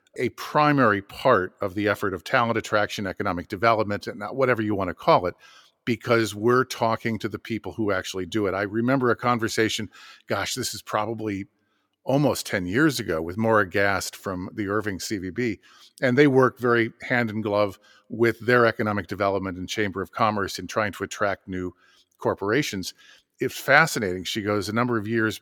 a primary part of the effort of talent attraction, economic development, and whatever you want to call it, because we're talking to the people who actually do it. I remember a conversation, gosh, this is probably almost 10 years ago with Maura Gast from the Irving CVB. And they work very hand in glove with their economic development and Chamber of Commerce in trying to attract new corporations. It's fascinating. She goes, a number of years